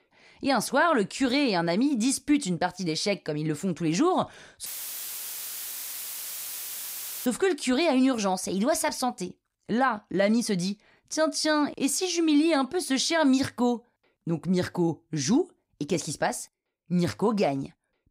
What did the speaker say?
Et un soir, le curé et un ami disputent une partie d'échecs comme ils le font tous les jours, sauf que le curé a une urgence et il doit s'absenter. Là, l'ami se dit Tiens, tiens, et si j'humilie un peu ce cher Mirko Donc Mirko joue et qu'est-ce qui se passe Mirko gagne.